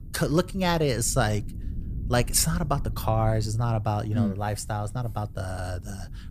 c- looking at it, it's like, like it's not about the cars, it's not about you know mm. the lifestyle, it's not about the the